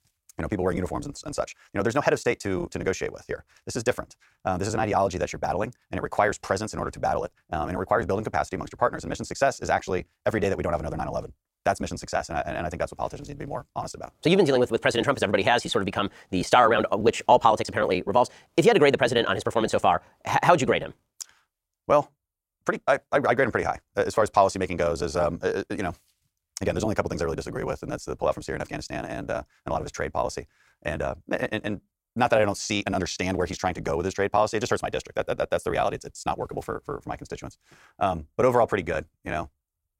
you know, people wearing uniforms and, and such. You know, there's no head of state to, to negotiate with here. This is different. Uh, this is an ideology that you're battling, and it requires presence in order to battle it. Um, and it requires building capacity amongst your partners. And mission success is actually every day that we don't have another 9-11. That's mission success. And I, and, and I think that's what politicians need to be more honest about. So you've been dealing with, with President Trump, as everybody has. He's sort of become the star around which all politics apparently revolves. If you had to grade the president on his performance so far, h- how would you grade him? Well, pretty. I, I I grade him pretty high as far as policymaking goes. As um, uh, you know, again, there's only a couple things I really disagree with, and that's the pullout from Syria and Afghanistan, and, uh, and a lot of his trade policy. And, uh, and, and not that I don't see and understand where he's trying to go with his trade policy. It just hurts my district. That, that, that, that's the reality. It's, it's not workable for, for, for my constituents. Um, but overall, pretty good. You know,